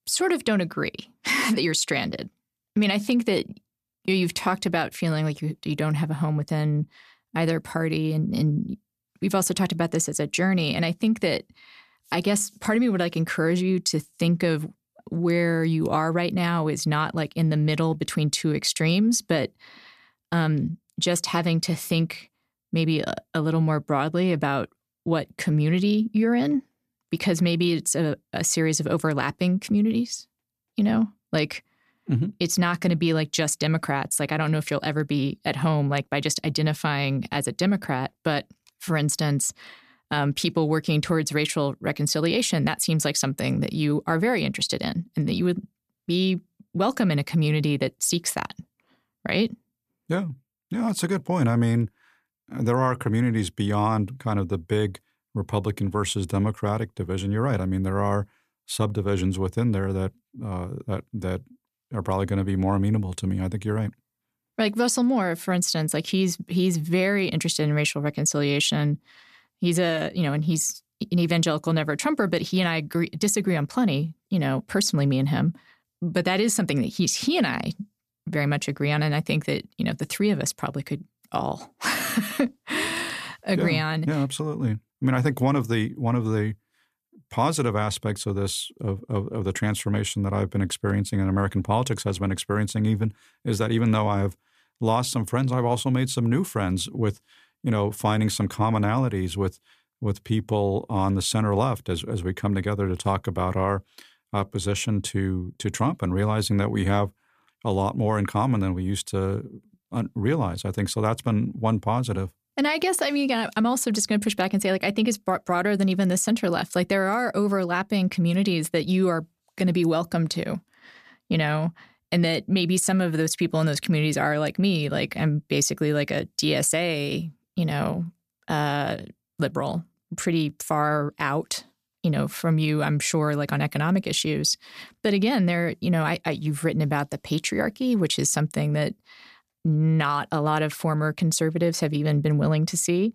sort of don't agree that you're stranded. I mean, I think that you've talked about feeling like you, you don't have a home within either party. And, and we've also talked about this as a journey. And I think that I guess part of me would like encourage you to think of where you are right now is not like in the middle between two extremes, but um, just having to think maybe a, a little more broadly about what community you're in because maybe it's a, a series of overlapping communities you know like mm-hmm. it's not going to be like just democrats like i don't know if you'll ever be at home like by just identifying as a democrat but for instance um, people working towards racial reconciliation that seems like something that you are very interested in and that you would be welcome in a community that seeks that right yeah yeah that's a good point i mean there are communities beyond kind of the big Republican versus Democratic division you're right I mean there are subdivisions within there that, uh, that that are probably going to be more amenable to me I think you're right like Russell Moore for instance like he's he's very interested in racial reconciliation he's a you know and he's an evangelical never a Trumper but he and I agree, disagree on plenty you know personally me and him but that is something that he's he and I very much agree on and I think that you know the three of us probably could all agree yeah, on yeah absolutely i mean i think one of the one of the positive aspects of this of, of, of the transformation that i've been experiencing in american politics has been experiencing even is that even though i have lost some friends i've also made some new friends with you know finding some commonalities with with people on the center left as, as we come together to talk about our opposition to to trump and realizing that we have a lot more in common than we used to Realize, I think so. That's been one positive. And I guess I mean again I'm also just going to push back and say like I think it's broader than even the center left. Like there are overlapping communities that you are going to be welcome to, you know, and that maybe some of those people in those communities are like me. Like I'm basically like a DSA, you know, uh liberal, pretty far out, you know, from you. I'm sure like on economic issues. But again, there, you know, I, I you've written about the patriarchy, which is something that. Not a lot of former conservatives have even been willing to see.